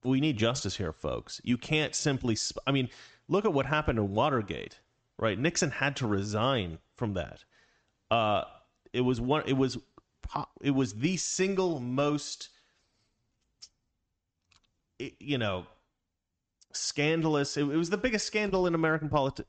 we need justice here, folks. You can't simply sp- I mean, look at what happened in Watergate, right? Nixon had to resign from that. Uh it was one it was it was the single most you know, Scandalous! It, it was the biggest scandal in American